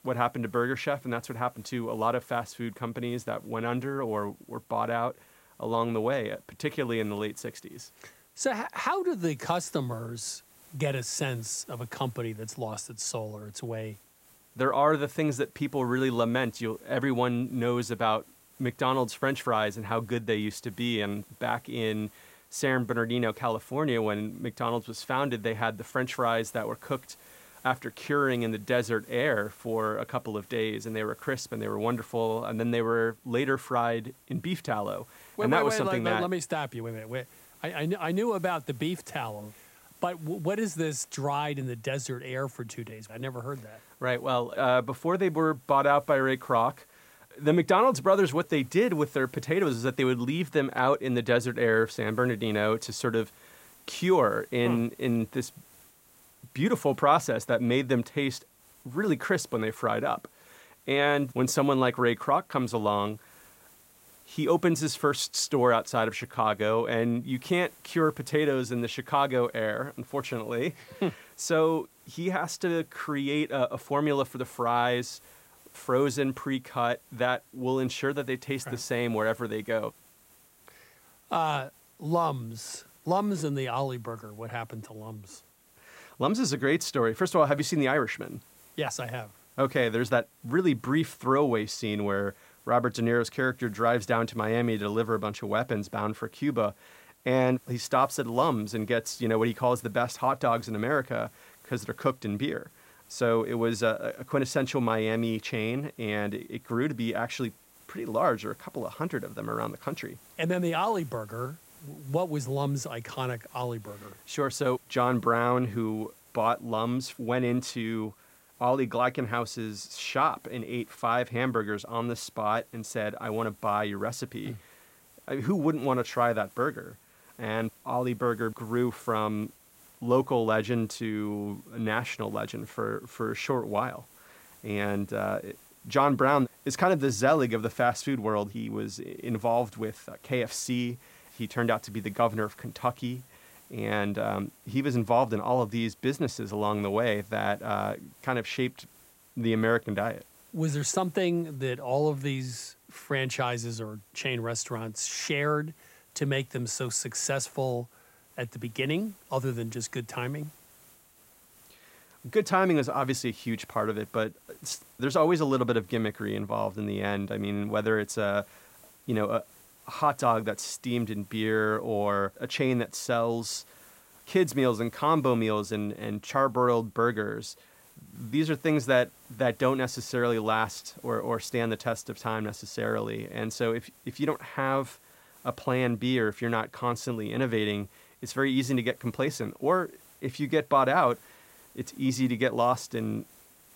what happened to Burger Chef, and that's what happened to a lot of fast food companies that went under or were bought out along the way, particularly in the late '60s. So, how do the customers? Get a sense of a company that's lost its soul or its way, there are the things that people really lament you Everyone knows about mcdonald's french fries and how good they used to be and Back in San Bernardino, California, when McDonald's was founded, they had the french fries that were cooked after curing in the desert air for a couple of days and they were crisp and they were wonderful and then they were later fried in beef tallow wait, and wait, that wait, was something like, that, like, Let me stop you wait a minute wait. i I knew, I knew about the beef tallow. But what is this dried in the desert air for two days? i never heard that. Right. Well, uh, before they were bought out by Ray Kroc, the McDonald's brothers, what they did with their potatoes is that they would leave them out in the desert air of San Bernardino to sort of cure in hmm. in this beautiful process that made them taste really crisp when they fried up. And when someone like Ray Kroc comes along. He opens his first store outside of Chicago, and you can't cure potatoes in the Chicago air, unfortunately. so he has to create a, a formula for the fries, frozen, pre cut, that will ensure that they taste right. the same wherever they go. Uh, Lums. Lums and the Ollie Burger. What happened to Lums? Lums is a great story. First of all, have you seen The Irishman? Yes, I have. Okay, there's that really brief throwaway scene where Robert De Niro's character drives down to Miami to deliver a bunch of weapons bound for Cuba, and he stops at Lum's and gets you know what he calls the best hot dogs in America because they're cooked in beer. So it was a, a quintessential Miami chain, and it grew to be actually pretty large, There or a couple of hundred of them around the country. And then the Ollie Burger. What was Lum's iconic Ollie Burger? Sure. So John Brown, who bought Lum's, went into. Ollie Gleichenhouse's shop and ate five hamburgers on the spot and said, I want to buy your recipe. I mean, who wouldn't want to try that burger? And Ollie Burger grew from local legend to a national legend for, for a short while. And uh, John Brown is kind of the zealot of the fast food world. He was involved with KFC, he turned out to be the governor of Kentucky. And um, he was involved in all of these businesses along the way that uh, kind of shaped the American diet. Was there something that all of these franchises or chain restaurants shared to make them so successful at the beginning, other than just good timing? Good timing is obviously a huge part of it, but it's, there's always a little bit of gimmickry involved in the end. I mean, whether it's a you know a Hot dog that's steamed in beer, or a chain that sells kids' meals and combo meals and and charbroiled burgers. These are things that, that don't necessarily last or or stand the test of time necessarily. And so, if if you don't have a plan B or if you're not constantly innovating, it's very easy to get complacent. Or if you get bought out, it's easy to get lost in